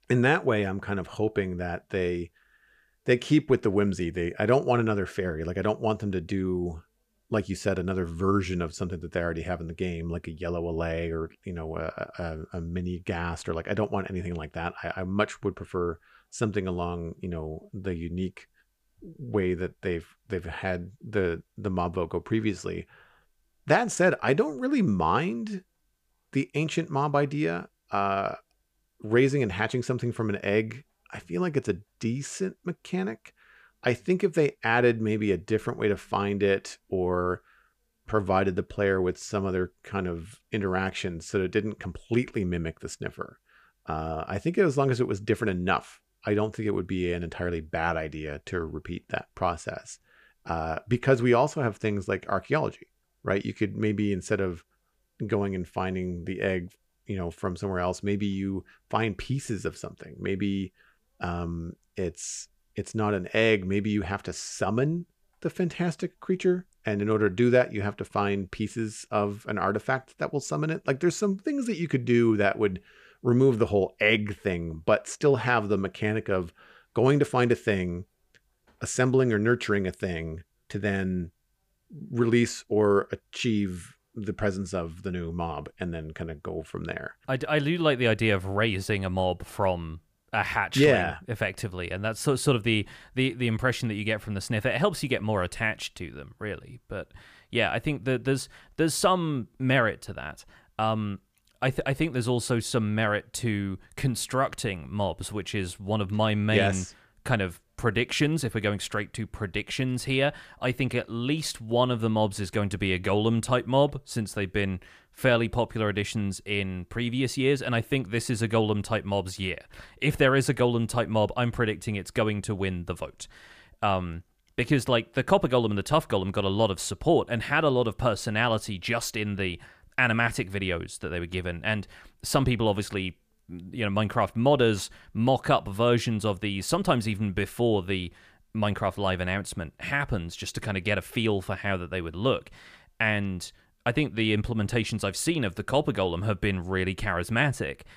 in that way i'm kind of hoping that they they keep with the whimsy. They I don't want another fairy. Like I don't want them to do, like you said, another version of something that they already have in the game, like a yellow allay or you know, a a, a mini ghast, or like I don't want anything like that. I, I much would prefer something along, you know, the unique way that they've they've had the, the mob vocal previously. That said, I don't really mind the ancient mob idea, uh, raising and hatching something from an egg. I feel like it's a decent mechanic. I think if they added maybe a different way to find it, or provided the player with some other kind of interaction, so it didn't completely mimic the sniffer. Uh, I think as long as it was different enough, I don't think it would be an entirely bad idea to repeat that process. Uh, because we also have things like archaeology, right? You could maybe instead of going and finding the egg, you know, from somewhere else, maybe you find pieces of something, maybe. Um, it's it's not an egg. Maybe you have to summon the fantastic creature. and in order to do that, you have to find pieces of an artifact that will summon it. Like there's some things that you could do that would remove the whole egg thing, but still have the mechanic of going to find a thing, assembling or nurturing a thing to then release or achieve the presence of the new mob and then kind of go from there. I, I do like the idea of raising a mob from... A hatch, yeah. effectively, and that's sort of the the the impression that you get from the sniff. It helps you get more attached to them, really. But yeah, I think that there's there's some merit to that. um I, th- I think there's also some merit to constructing mobs, which is one of my main yes. kind of. Predictions, if we're going straight to predictions here, I think at least one of the mobs is going to be a golem type mob, since they've been fairly popular editions in previous years, and I think this is a golem type mobs year. If there is a golem type mob, I'm predicting it's going to win the vote. Um, because, like, the copper golem and the tough golem got a lot of support and had a lot of personality just in the animatic videos that they were given, and some people obviously you know, Minecraft modders mock up versions of these sometimes even before the Minecraft live announcement happens, just to kind of get a feel for how that they would look. And I think the implementations I've seen of the Copper Golem have been really charismatic.